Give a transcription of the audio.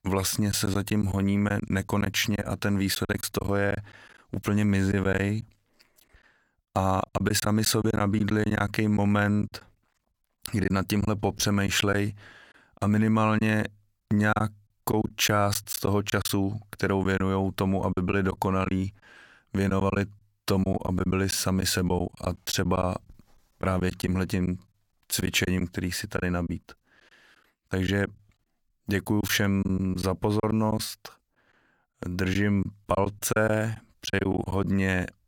vlastně se zatím honíme nekonečně a ten výsledek z toho je úplně mizivej. A aby sami sobě nabídli nějaký moment, kdy nad tímhle popřemýšlej a minimálně nějakou část z toho času, kterou věnují tomu, aby byli dokonalí, věnovali tomu, aby byli sami sebou a třeba právě tímhletím cvičením, který si tady nabít. Takže děkuji všem za pozornost, držím palce, přeju hodně